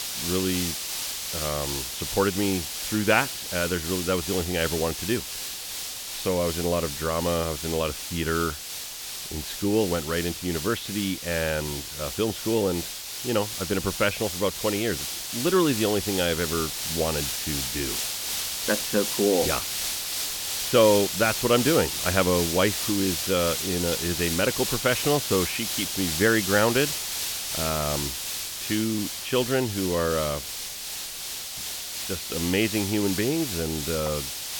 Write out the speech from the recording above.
really um, supported me through that. Uh, there's really that was the only thing I ever wanted to do. So I was in a lot of drama. I was in a lot of theater. In school, went right into university and uh, film school, and you know I've been a professional for about twenty years. It's literally the only thing I've ever wanted to do. That's so cool. Yeah. So that's what I'm doing. I have a wife who is uh, in a, is a medical professional, so she keeps me very grounded. Um, two children who are uh, just amazing human beings and uh,